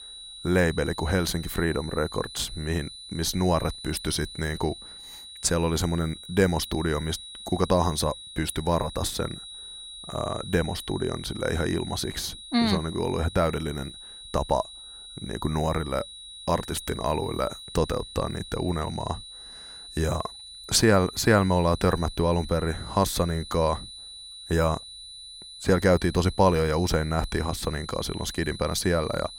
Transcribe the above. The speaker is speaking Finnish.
labeli kuin Helsinki Freedom Records, mihin, missä nuoret pysty sitten, niin siellä oli semmoinen demostudio, missä kuka tahansa pystyi varata sen demo demostudion sille ihan ilmasiksi. Mm. Se on niin kuin ollut ihan täydellinen tapa niin nuorille artistin alueille toteuttaa niiden unelmaa. Ja siellä, siellä me ollaan törmätty alunperin perin Hassaninkaa, ja siellä käytiin tosi paljon ja usein nähtiin Hassanin silloin silloin skidinpäänä siellä. Ja